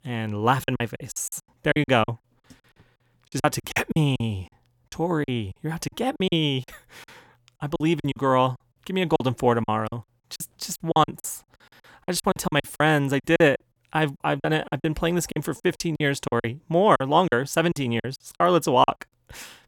and laugh in my face there you go she's out to get me tori you're out to get me i believe in you girl give me a golden four tomorrow just just once i just want to tell my friends i did it I've, I've done it. I've been playing this game for fifteen years, Tori. More, longer, seventeen years. Scarlet's a walk.